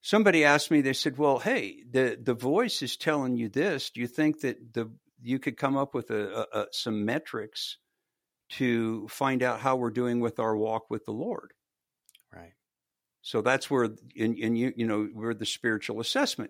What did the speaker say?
Somebody asked me. They said, "Well, hey, the the voice is telling you this. Do you think that the you could come up with a, a, a some metrics to find out how we're doing with our walk with the Lord?" Right. So that's where and and you you know where the spiritual